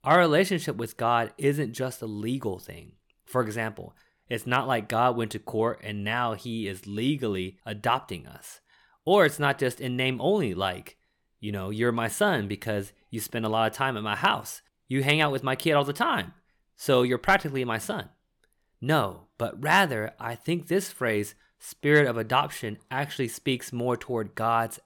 our relationship with God isn't just a legal thing. For example, it's not like God went to court and now he is legally adopting us. Or it's not just in name only, like, you know, you're my son because you spend a lot of time at my house. You hang out with my kid all the time. So you're practically my son. No, but rather, I think this phrase, spirit of adoption, actually speaks more toward God's